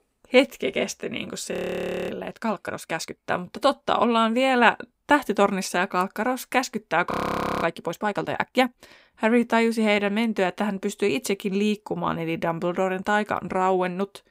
Hetki kesti niin kuin silleen, että kalkkaros käskyttää. Mutta totta, ollaan vielä tähtitornissa ja kalkkaros käskyttää kaikki pois paikalta ja äkkiä. Harry tajusi heidän mentyä, että hän pystyi itsekin liikkumaan, eli Dumbledoren taika on rauennut.